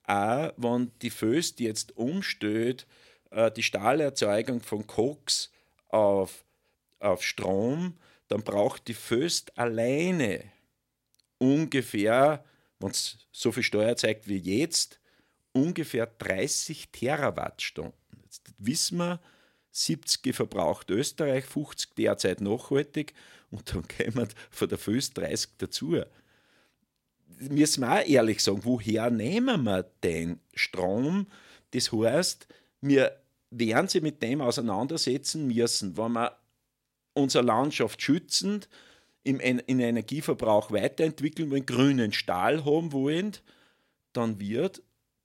auch, wenn die Föst jetzt umstellt, äh, die Stahlerzeugung von Koks auf, auf Strom, dann braucht die Föst alleine ungefähr, wenn so viel Steuer zeigt wie jetzt, ungefähr 30 Terawattstunden. Jetzt wissen wir, 70 verbraucht Österreich, 50 derzeit noch nachhaltig, und dann kommen wir von der Füße 30 dazu. Müssen wir auch ehrlich sagen, woher nehmen wir den Strom? Das heißt, wir werden sie mit dem auseinandersetzen müssen, wenn wir unsere Landschaft schützend in den Energieverbrauch weiterentwickeln, wollen grünen Stahl haben wollen, dann wird